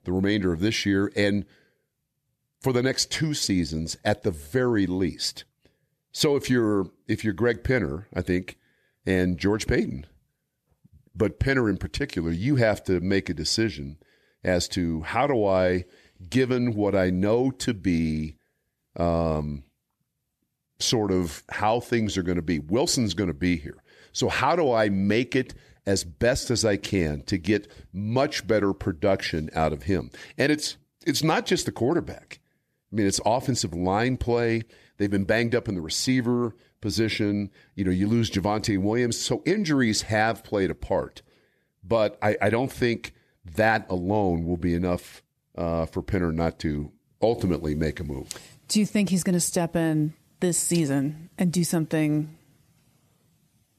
the remainder of this year and for the next two seasons at the very least so if you're if you're greg penner i think and george payton but penner in particular you have to make a decision as to how do I, given what I know to be, um, sort of how things are going to be, Wilson's going to be here. So how do I make it as best as I can to get much better production out of him? And it's it's not just the quarterback. I mean, it's offensive line play. They've been banged up in the receiver position. You know, you lose Javante Williams. So injuries have played a part. But I, I don't think. That alone will be enough uh, for Penner not to ultimately make a move. Do you think he's going to step in this season and do something